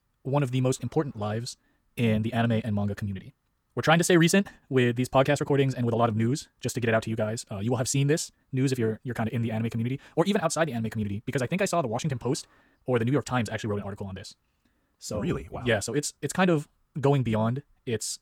one of the most important lives in the anime and manga community. We're trying to stay recent. With these podcast recordings and with a lot of news, just to get it out to you guys, uh, you will have seen this news if you're you're kind of in the anime community or even outside the anime community, because I think I saw the Washington Post or the New York Times actually wrote an article on this. So really, wow, yeah. So it's it's kind of going beyond its